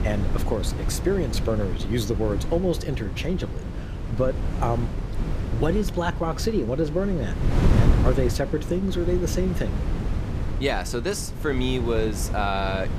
and of course experienced burners use the words almost interchangeably but um what is Black Rock City? What is Burning Man? And are they separate things, or are they the same thing? Yeah. So this, for me, was